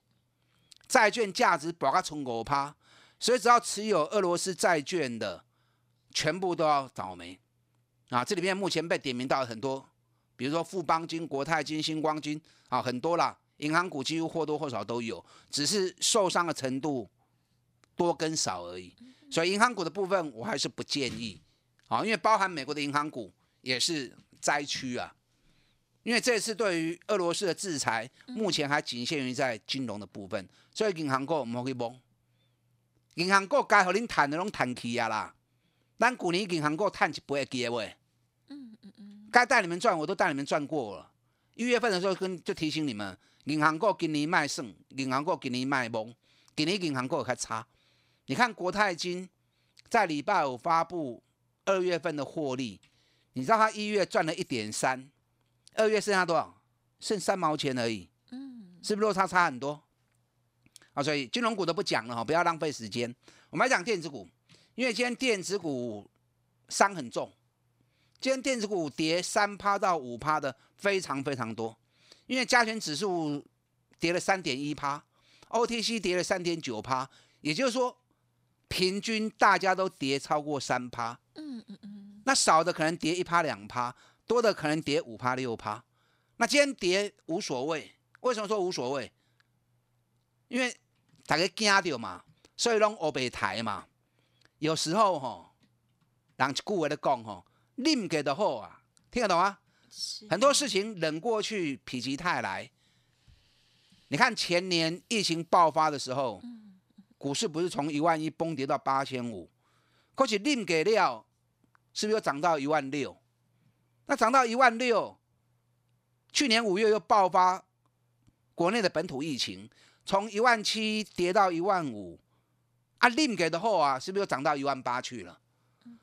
！债券价值不括冲五趴，所以只要持有俄罗斯债券的，全部都要倒霉啊！这里面目前被点名到很多，比如说富邦金、国泰金、星光金啊，很多啦。银行股几乎或多或少都有，只是受伤的程度多跟少而已。所以银行股的部分我还是不建议啊，因为包含美国的银行股也是灾区啊。因为这次对于俄罗斯的制裁，目前还仅限于在金融的部分，所以银行股我们可以崩。银行股该和您谈的拢谈起啊啦，咱去年银行股赚一百亿未？嗯该带你们赚，我都带你们赚过了。一月份的时候就跟就提醒你们，银行股今年卖剩，银行股今年卖蒙，今年银行股有较差。你看国泰金在礼拜五发布二月份的获利，你知道他一月赚了一点三。二月剩下多少？剩三毛钱而已，嗯，是不是落差差很多？啊，所以金融股都不讲了哈，不要浪费时间。我们来讲电子股，因为今天电子股伤很重，今天电子股跌三趴到五趴的非常非常多，因为加权指数跌了三点一趴，OTC 跌了三点九趴，也就是说平均大家都跌超过三趴，嗯嗯嗯，那少的可能跌一趴两趴。多的可能跌五趴六趴，那今天跌无所谓。为什么说无所谓？因为大家惊着嘛，所以拢卧被抬嘛。有时候吼，人一句话讲吼，忍给的好啊。听得懂啊？很多事情冷过去，否极泰来。你看前年疫情爆发的时候，股市不是从一万一崩跌到八千五，可是忍给料，是不是又涨到一万六？那涨到一万六，去年五月又爆发国内的本土疫情，从一万七跌到一万五、啊，啊另给的后啊，是不是又涨到一万八去